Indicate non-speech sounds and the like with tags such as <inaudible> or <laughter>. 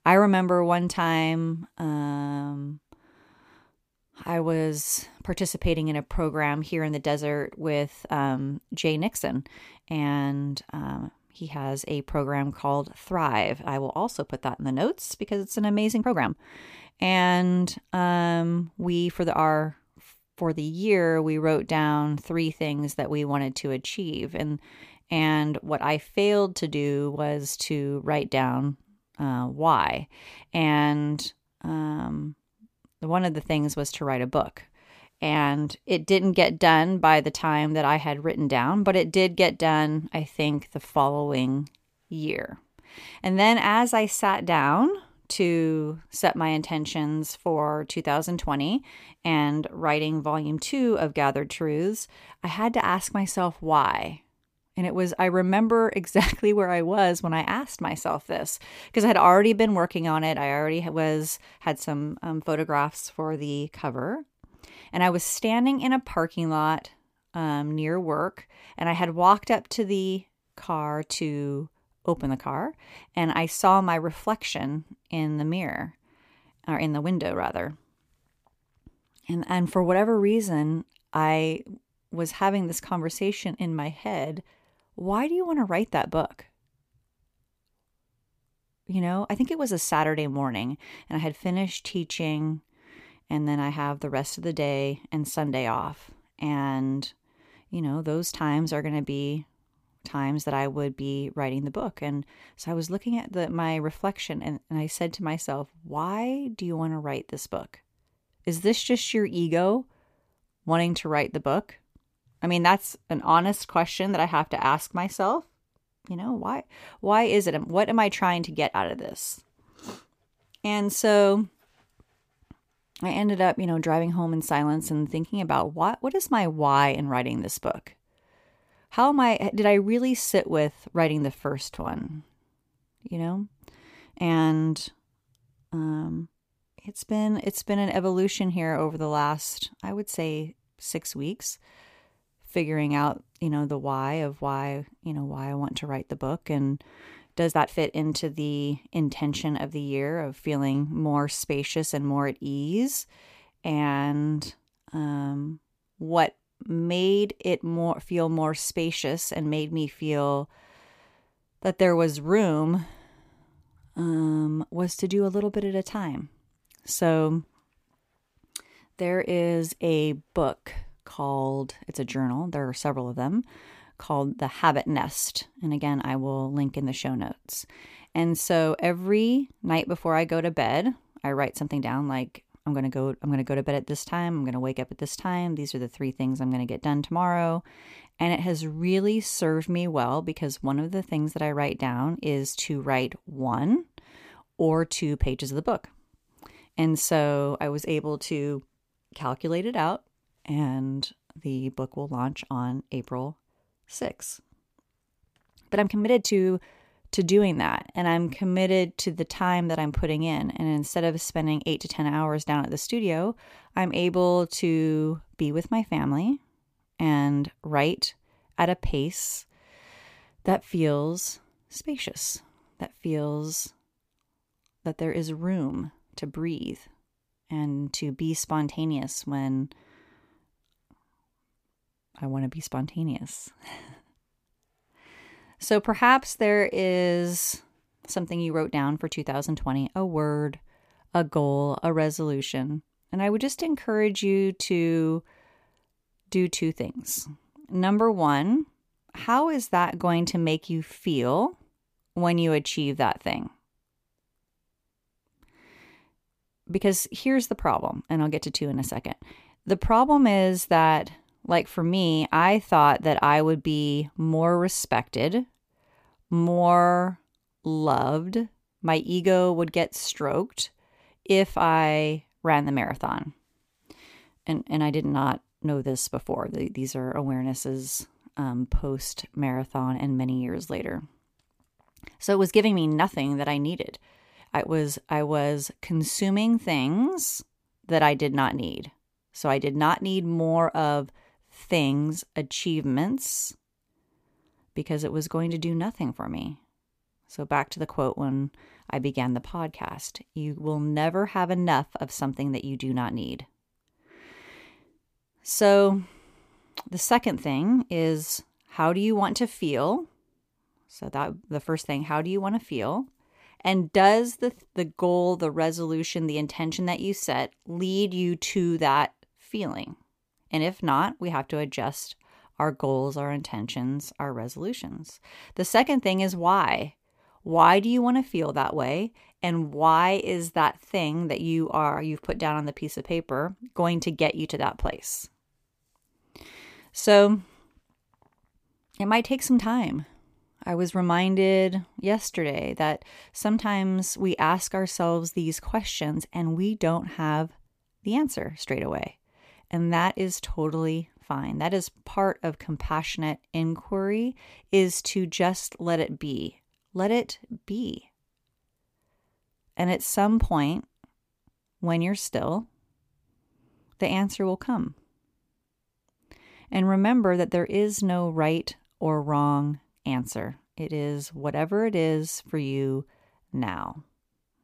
I remember one time um, I was participating in a program here in the desert with um, Jay Nixon. And. Uh, he has a program called Thrive. I will also put that in the notes because it's an amazing program. And um, we, for the our, for the year, we wrote down three things that we wanted to achieve. And and what I failed to do was to write down uh, why. And um, one of the things was to write a book and it didn't get done by the time that i had written down but it did get done i think the following year and then as i sat down to set my intentions for 2020 and writing volume two of gathered truths i had to ask myself why and it was i remember exactly where i was when i asked myself this because i had already been working on it i already was had some um, photographs for the cover and I was standing in a parking lot um, near work, and I had walked up to the car to open the car, and I saw my reflection in the mirror or in the window, rather. And, and for whatever reason, I was having this conversation in my head why do you want to write that book? You know, I think it was a Saturday morning, and I had finished teaching. And then I have the rest of the day and Sunday off. And, you know, those times are going to be times that I would be writing the book. And so I was looking at the, my reflection and, and I said to myself, why do you want to write this book? Is this just your ego wanting to write the book? I mean, that's an honest question that I have to ask myself. You know, why? Why is it? What am I trying to get out of this? And so... I ended up, you know, driving home in silence and thinking about what what is my why in writing this book? How am I did I really sit with writing the first one? You know? And um it's been it's been an evolution here over the last, I would say, 6 weeks figuring out, you know, the why of why, you know, why I want to write the book and does that fit into the intention of the year of feeling more spacious and more at ease and um, what made it more feel more spacious and made me feel that there was room um, was to do a little bit at a time so there is a book called it's a journal there are several of them called the habit nest and again i will link in the show notes and so every night before i go to bed i write something down like i'm going to go i'm going to go to bed at this time i'm going to wake up at this time these are the three things i'm going to get done tomorrow and it has really served me well because one of the things that i write down is to write one or two pages of the book and so i was able to calculate it out and the book will launch on april six but i'm committed to to doing that and i'm committed to the time that i'm putting in and instead of spending 8 to 10 hours down at the studio i'm able to be with my family and write at a pace that feels spacious that feels that there is room to breathe and to be spontaneous when I want to be spontaneous. <laughs> so perhaps there is something you wrote down for 2020, a word, a goal, a resolution. And I would just encourage you to do two things. Number one, how is that going to make you feel when you achieve that thing? Because here's the problem, and I'll get to two in a second. The problem is that like for me i thought that i would be more respected more loved my ego would get stroked if i ran the marathon and and i did not know this before these are awarenesses um, post marathon and many years later so it was giving me nothing that i needed i was i was consuming things that i did not need so i did not need more of Things, achievements, because it was going to do nothing for me. So, back to the quote when I began the podcast you will never have enough of something that you do not need. So, the second thing is how do you want to feel? So, that the first thing, how do you want to feel? And does the, the goal, the resolution, the intention that you set lead you to that feeling? and if not we have to adjust our goals our intentions our resolutions the second thing is why why do you want to feel that way and why is that thing that you are you've put down on the piece of paper going to get you to that place so it might take some time i was reminded yesterday that sometimes we ask ourselves these questions and we don't have the answer straight away and that is totally fine. That is part of compassionate inquiry, is to just let it be. Let it be. And at some point, when you're still, the answer will come. And remember that there is no right or wrong answer, it is whatever it is for you now.